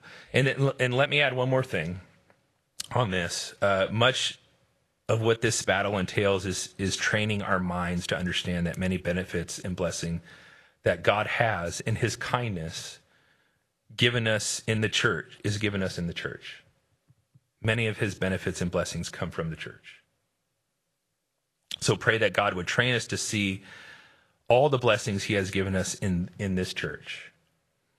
and and let me add one more thing on this. Uh, much of what this battle entails is, is training our minds to understand that many benefits and blessings that God has in his kindness given us in the church is given us in the church. Many of his benefits and blessings come from the church. So, pray that God would train us to see all the blessings he has given us in, in this church